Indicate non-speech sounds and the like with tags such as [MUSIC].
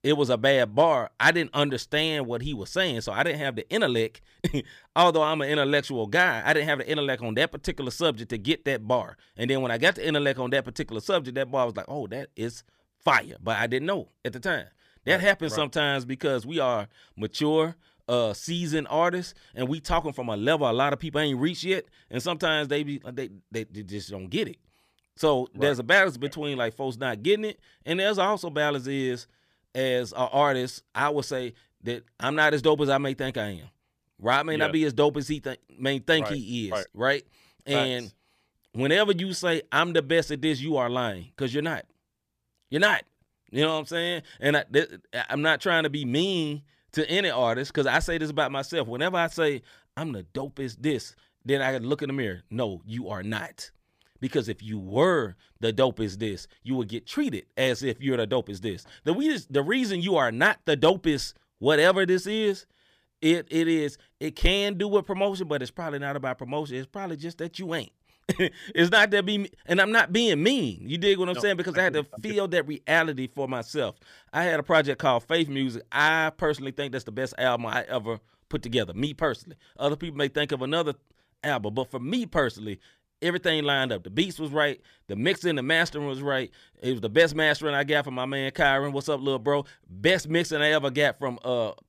it was a bad bar i didn't understand what he was saying so i didn't have the intellect [LAUGHS] although i'm an intellectual guy i didn't have the intellect on that particular subject to get that bar and then when i got the intellect on that particular subject that bar was like oh that is fire but i didn't know at the time that right. happens right. sometimes because we are mature uh, seasoned artists and we talking from a level a lot of people ain't reached yet and sometimes they be they they, they just don't get it so right. there's a balance between like folks not getting it and there's also balance is as an artist, I would say that I'm not as dope as I may think I am. Rob may yeah. not be as dope as he th- may think right. he is, right? right? And nice. whenever you say I'm the best at this, you are lying because you're not. You're not. You know what I'm saying? And I, th- I'm not trying to be mean to any artist because I say this about myself. Whenever I say I'm the dopest, this, then I look in the mirror. No, you are not. Because if you were the dopest, this you would get treated as if you're the dopest. This the reason you are not the dopest. Whatever this is, it it is it can do with promotion, but it's probably not about promotion. It's probably just that you ain't. [LAUGHS] it's not that be, and I'm not being mean. You dig what I'm no, saying? Because I had to feel that reality for myself. I had a project called Faith Music. I personally think that's the best album I ever put together. Me personally, other people may think of another album, but for me personally. Everything lined up. The beats was right. The mixing, the mastering was right. It was the best mastering I got from my man Kyron. What's up, little bro? Best mixing I ever got from uh